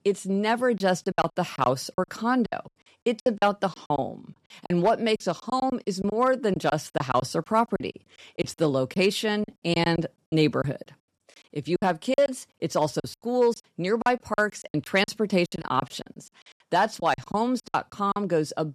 it's never just about the house or condo, it's about the home. And what makes a home is more than just the house or property, it's the location and neighborhood. If you have kids, it's also schools, nearby parks, and transportation options. That's why homes.com goes